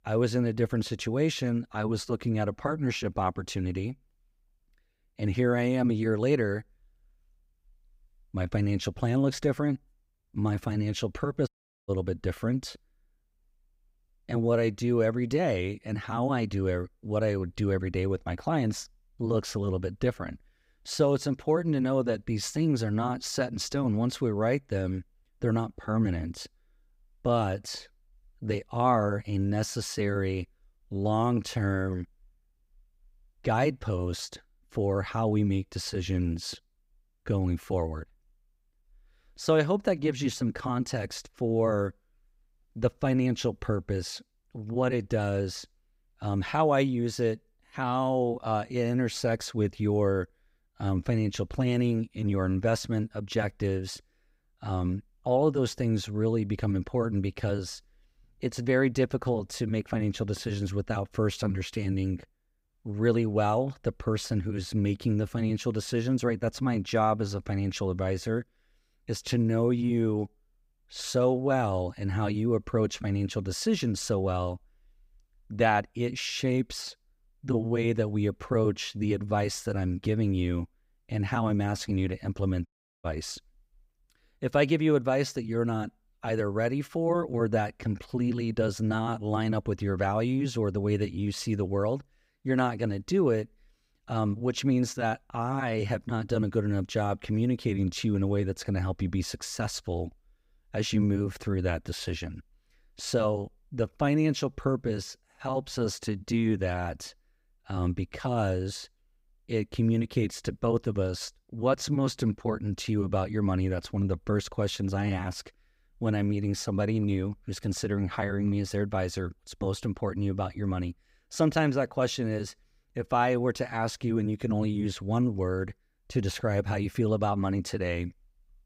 I was in a different situation. I was looking at a partnership opportunity. And here I am a year later. My financial plan looks different. My financial purpose little bit different. And what I do every day and how I do every, what I would do every day with my clients looks a little bit different. So it's important to know that these things are not set in stone. Once we write them, they're not permanent, but they are a necessary long term guidepost for how we make decisions going forward. So I hope that gives you some context for the financial purpose what it does um, how i use it how uh, it intersects with your um, financial planning and your investment objectives um, all of those things really become important because it's very difficult to make financial decisions without first understanding really well the person who's making the financial decisions right that's my job as a financial advisor is to know you so well, and how you approach financial decisions so well that it shapes the way that we approach the advice that I'm giving you and how I'm asking you to implement advice. If I give you advice that you're not either ready for or that completely does not line up with your values or the way that you see the world, you're not going to do it, um, which means that I have not done a good enough job communicating to you in a way that's going to help you be successful. As you move through that decision. So, the financial purpose helps us to do that um, because it communicates to both of us what's most important to you about your money. That's one of the first questions I ask when I'm meeting somebody new who's considering hiring me as their advisor. What's most important to you about your money? Sometimes that question is if I were to ask you and you can only use one word to describe how you feel about money today.